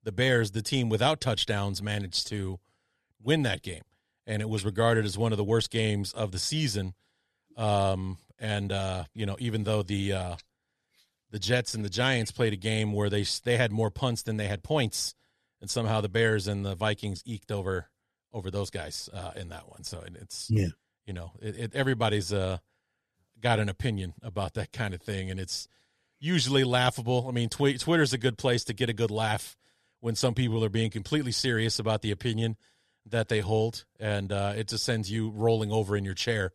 The Bears, the team without touchdowns, managed to win that game. And it was regarded as one of the worst games of the season. Um, and, uh, you know, even though the uh, the Jets and the Giants played a game where they they had more punts than they had points, and somehow the Bears and the Vikings eked over over those guys uh, in that one. So it, it's, yeah. you know, it, it, everybody's uh, got an opinion about that kind of thing. And it's usually laughable. I mean, tw- Twitter's a good place to get a good laugh. When some people are being completely serious about the opinion that they hold, and uh, it just sends you rolling over in your chair,